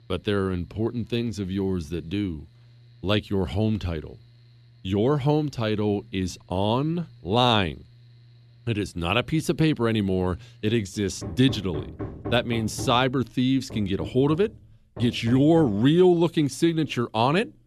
But there are important things of yours that do, like your home title. Your home title is online it is not a piece of paper anymore it exists digitally that means cyber thieves can get a hold of it get your real looking signature on it